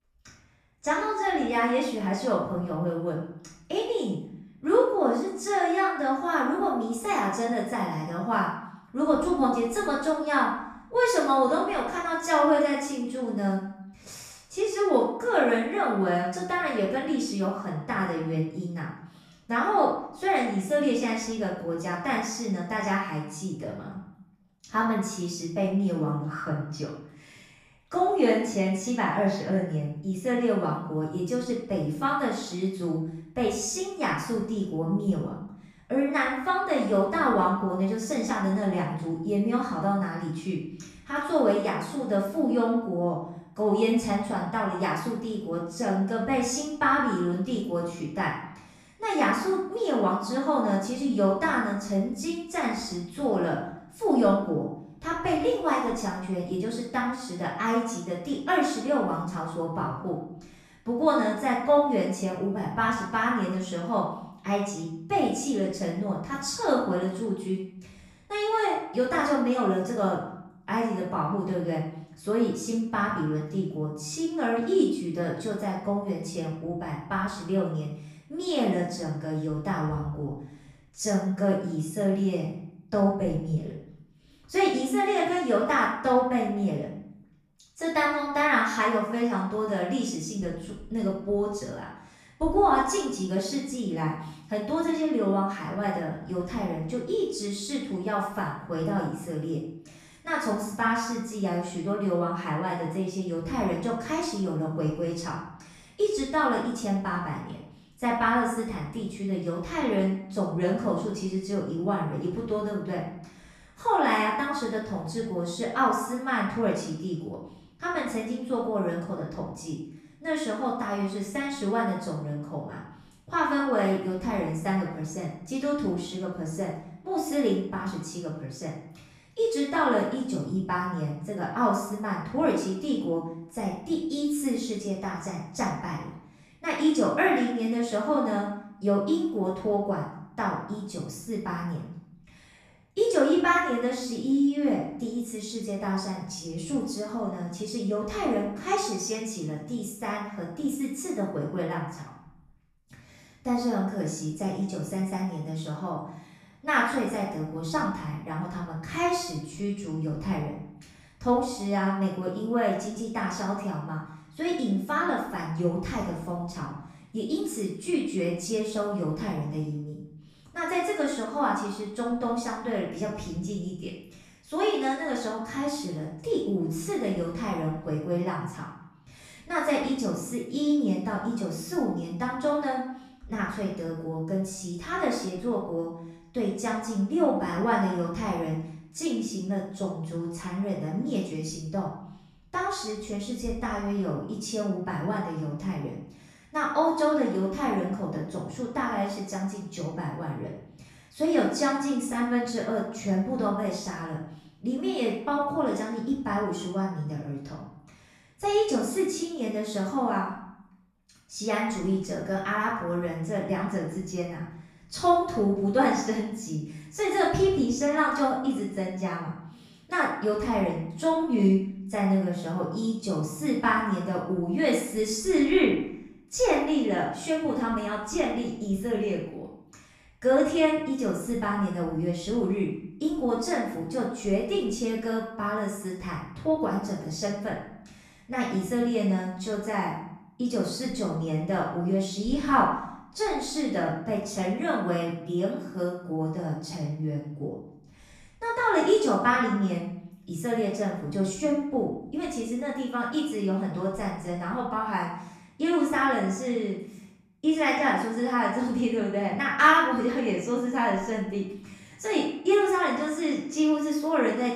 。讲到这里呀、啊，也许还是有朋友会问：“诶你如果是这样的话，如果弥赛亚真的再来的话，如果祝棚杰这么重要，为什么我都没有看到教会在庆祝呢？”其实我个人认为哦，这当然也跟历史有很大的原因呐、啊。然后。虽然以色列现在是一个国家，但是呢，大家还记得吗？他们其实被灭亡了很久。公元前七百二十二年，以色列王国，也就是北方的十族，被新亚述帝国灭亡；而南方的犹大王国呢，就剩下的那两族也没有好到哪里去。他作为亚述的附庸国，苟延残喘到了亚述帝国，整个被新巴比伦帝国取代。那亚述灭亡之后呢？其实犹大呢，曾经暂时做了附庸国，他被另外一个强权，也就是当时的埃及的第二十六王朝所保护。不过呢，在公元前五百八十八年的时候，埃及背弃了承诺，他撤回了驻军。那因为犹大就没有了这个。埃及的保护，对不对？所以新巴比伦帝国轻而易举的就在公元前五百八十六年灭了整个犹大王国，整个以色列都被灭了。所以以色列跟犹大都被灭了。这当中当然还有非常多的历史性的那个波折啊。不过啊，近几个世纪以来，很多这些流亡海外的犹太人就一直试图要返回到以色列。那从十八世纪啊，有许多流亡海外的这些犹太人就开始有了回归潮，一直到了一千八百年，在巴勒斯坦地区的犹太人总人口数其实只有一万人，也不多，对不对？后来啊，当时的统治国是奥斯曼土耳其帝国，他们曾经做过人口的统计，那时候大约是三十万的总人口嘛，划分为犹太人三个 percent，基督徒十个 percent，穆斯林八十七个 percent。一直到了一九一八年，这个奥斯曼土耳其帝国在第一次世界大战战败了。那一九二零年的时候呢，由英国托管到一九四八年。一九一八年的十一月，第一次世界大战结束之后呢，其实犹太人开始掀起了第三和第四次的回归浪潮。但是很可惜，在一九三三年的时候。纳粹在德国上台，然后他们开始驱逐犹太人。同时啊，美国因为经济大萧条嘛，所以引发了反犹太的风潮，也因此拒绝接收犹太人的移民。那在这个时候啊，其实中东相对比较平静一点，所以呢，那个时候开始了第五次的犹太人回归浪潮。那在一九四一年到一九四五年当中呢，纳粹德国跟其他的协作国。对将近六百万的犹太人进行了种族残忍的灭绝行动。当时全世界大约有一千五百万的犹太人，那欧洲的犹太人口的总数大概是将近九百万人，所以有将近三分之二全部都被杀了，里面也包括了将近一百五十万名的儿童。在一九四七年的时候啊，西安主义者跟阿拉伯人这两者之间啊。冲突不断升级，所以这个批评声浪就一直增加嘛。那犹太人终于在那个时候，一九四八年的五月十四日建立了，宣布他们要建立以色列国。隔天，一九四八年的五月十五日，英国政府就决定切割巴勒斯坦托管者的身份。那以色列呢，就在一九四九年的五月十一号。正式的被承认为联合国的成员国。那到了一九八零年，以色列政府就宣布，因为其实那地方一直有很多战争，然后包含耶路撒冷是伊斯兰教也说是他的重地，对不对？那阿拉伯教也说是他的圣地，所以耶路撒冷就是几乎是所有人在